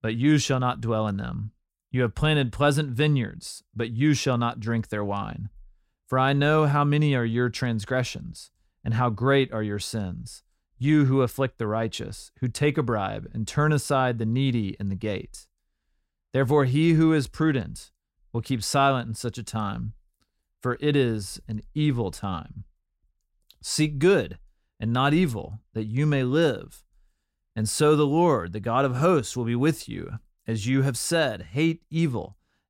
but you shall not dwell in them. You have planted pleasant vineyards, but you shall not drink their wine. For I know how many are your transgressions, and how great are your sins, you who afflict the righteous, who take a bribe, and turn aside the needy in the gate. Therefore, he who is prudent, Will keep silent in such a time, for it is an evil time. Seek good and not evil, that you may live, and so the Lord, the God of hosts, will be with you. As you have said, hate evil